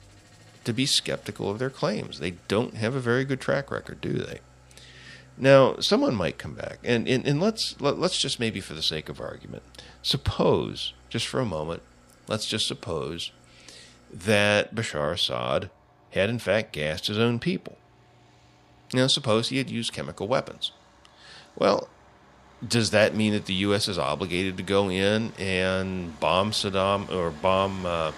to be skeptical of their claims. They don't have a very good track record, do they? Now, someone might come back, and, and, and let's, let's just maybe for the sake of argument, suppose, just for a moment, let's just suppose that Bashar Assad had, in fact, gassed his own people. Now, suppose he had used chemical weapons. Well, does that mean that the U.S. is obligated to go in and bomb Saddam or bomb